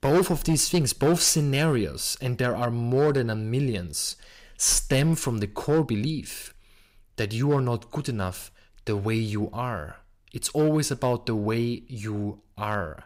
both of these things both scenarios and there are more than a millions stem from the core belief that you are not good enough the way you are it's always about the way you are.